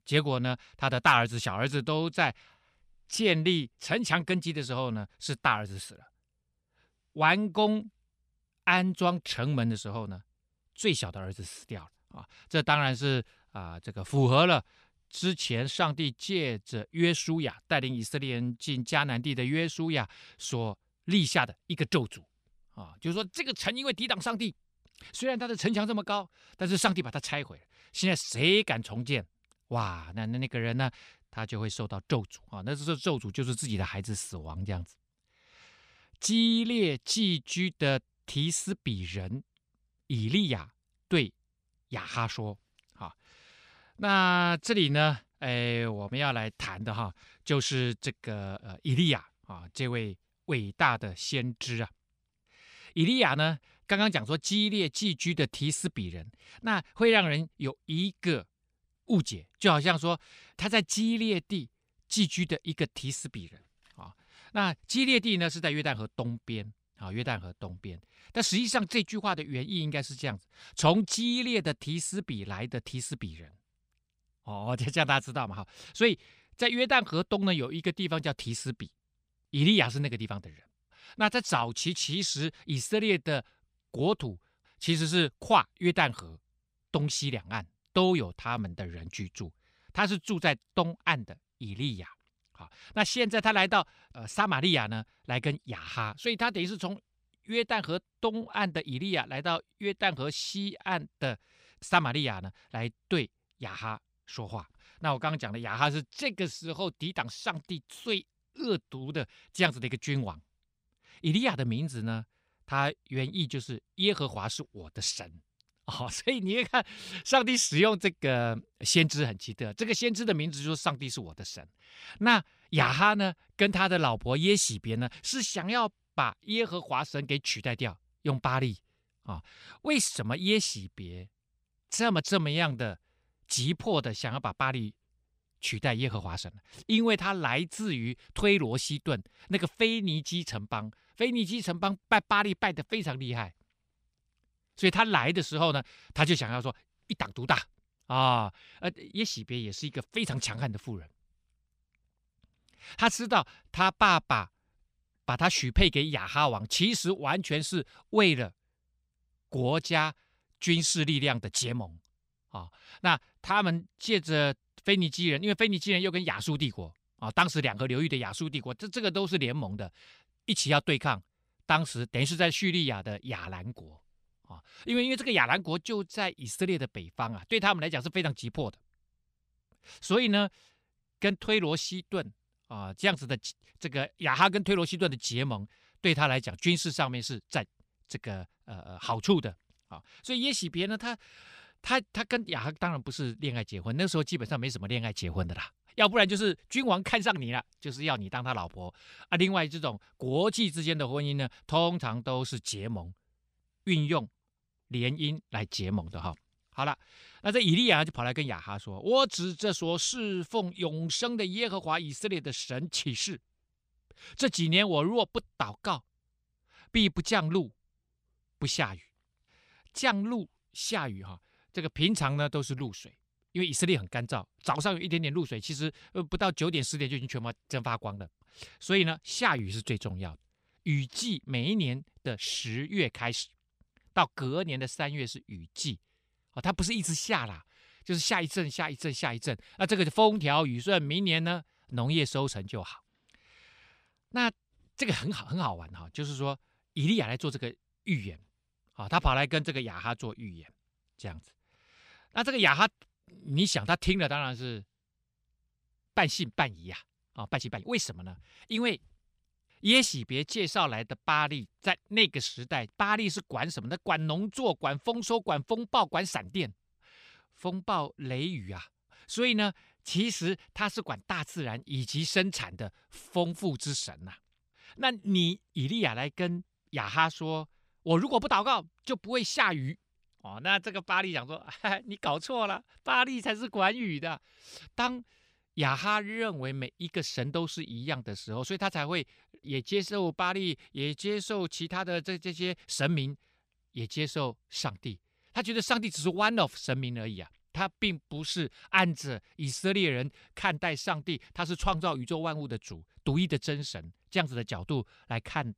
，结果呢，他的大儿子、小儿子都在建立城墙根基的时候呢，是大儿子死了；完工安装城门的时候呢，最小的儿子死掉了。啊，这当然是啊，这个符合了之前上帝借着约书亚带领以色列人进迦南地的约书亚所。立下的一个咒诅，啊，就是说这个城因为抵挡上帝，虽然他的城墙这么高，但是上帝把它拆毁了。现在谁敢重建？哇，那那那个人呢，他就会受到咒诅啊。那这是咒诅就是自己的孩子死亡这样子。激烈寄居的提斯比人以利亚对亚哈说：“啊，那这里呢，哎，我们要来谈的哈，就是这个呃，以利亚啊，这位。”伟大的先知啊，以利亚呢？刚刚讲说，激烈寄居的提斯比人，那会让人有一个误解，就好像说他在激烈地寄居的一个提斯比人啊、哦。那激烈地呢，是在约旦河东边啊、哦，约旦河东边。但实际上，这句话的原意应该是这样子：从激烈的提斯比来的提斯比人哦，这样大家知道嘛哈。所以在约旦河东呢，有一个地方叫提斯比。以利亚是那个地方的人。那在早期，其实以色列的国土其实是跨约旦河，东西两岸都有他们的人居住。他是住在东岸的以利亚。好，那现在他来到呃撒玛利亚呢，来跟雅哈，所以他等于是从约旦河东岸的以利亚来到约旦河西岸的撒玛利亚呢，来对雅哈说话。那我刚刚讲的雅哈是这个时候抵挡上帝最。恶毒的这样子的一个君王，以利亚的名字呢？他原意就是耶和华是我的神啊、哦，所以你也看上帝使用这个先知很奇特。这个先知的名字就是上帝是我的神。那亚哈呢，跟他的老婆耶喜别呢，是想要把耶和华神给取代掉，用巴利啊、哦？为什么耶喜别这么这么样的急迫的想要把巴利。取代耶和华神了，因为他来自于推罗西顿那个腓尼基城邦，腓尼基城邦拜巴利拜得非常厉害，所以他来的时候呢，他就想要说一党独大啊。呃、哦，而耶洗别也是一个非常强悍的妇人，他知道他爸爸把他许配给雅哈王，其实完全是为了国家军事力量的结盟啊、哦。那他们借着腓尼基人，因为腓尼基人又跟亚述帝国啊，当时两河流域的亚述帝国，这这个都是联盟的，一起要对抗当时等于是在叙利亚的亚兰国啊，因为因为这个亚兰国就在以色列的北方啊，对他们来讲是非常急迫的，所以呢，跟推罗西顿啊这样子的这个亚哈跟推罗西顿的结盟，对他来讲军事上面是在这个呃好处的啊，所以耶许别呢他。他他跟雅哈当然不是恋爱结婚，那时候基本上没什么恋爱结婚的啦，要不然就是君王看上你了，就是要你当他老婆啊。另外，这种国际之间的婚姻呢，通常都是结盟，运用联姻来结盟的哈。好了，那这以利亚就跑来跟雅哈说：“我指着所侍奉永生的耶和华以色列的神起示，这几年我若不祷告，必不降露，不下雨，降露下雨哈、啊。”这个平常呢都是露水，因为以色列很干燥，早上有一点点露水，其实呃不到九点十点就已经全部蒸发光了。所以呢，下雨是最重要的。雨季每一年的十月开始，到隔年的三月是雨季、哦。它不是一直下啦，就是下一阵，下一阵，下一阵。那这个风调雨顺，明年呢农业收成就好。那这个很好，很好玩哈、哦，就是说以利亚来做这个预言，啊、哦，他跑来跟这个雅哈做预言。这样子，那这个雅哈，你想他听了当然是半信半疑啊啊，半信半疑。为什么呢？因为耶洗别介绍来的巴利，在那个时代，巴利是管什么呢？管农作、管丰收、管风暴、管闪电、风暴雷雨啊。所以呢，其实他是管大自然以及生产的丰富之神呐、啊。那你以利亚来跟雅哈说：“我如果不祷告，就不会下雨。”哦，那这个巴利讲说、哎，你搞错了，巴利才是管语的。当亚哈认为每一个神都是一样的时候，所以他才会也接受巴利，也接受其他的这这些神明，也接受上帝。他觉得上帝只是 one of 神明而已啊，他并不是按着以色列人看待上帝，他是创造宇宙万物的主，独一的真神这样子的角度来看